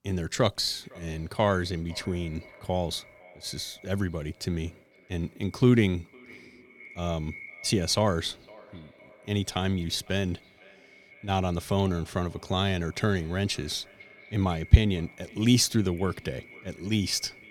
in their trucks and cars in between calls. This is everybody to me, and including um, csrs who anytime you spend not on the phone or in front of a client or turning wrenches, in my opinion, at least through the workday, at least